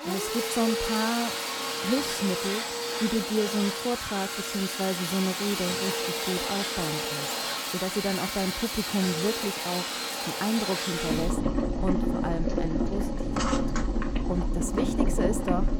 Und es gibt so ein paar. Hilfsmittel, wie du dir so einen Vortrag bzw. so eine Rede richtig gut aufbauen kannst, sodass sie dann auch beim Publikum wirklich auch einen Eindruck hinterlässt und vor allem einen positiven Eindruck. Und das Wichtigste ist doch,